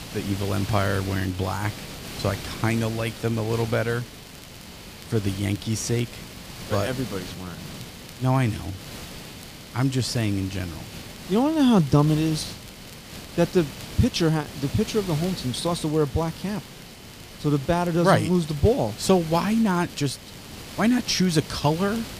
the evil empire wearing black. So I kind of like them a little better, for the Yankees' sake. But, but everybody's wearing them. No, I know. I'm just saying in general. You don't want to know how dumb it is that the pitcher, ha- the pitcher of the home team, still has to wear a black cap. So the batter doesn't right. lose the ball. So why not just why not choose a color